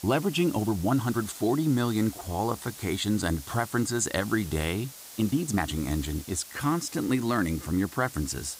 Leveraging over 140 million qualifications and preferences every day, Indeed's matching engine is constantly learning from your preferences.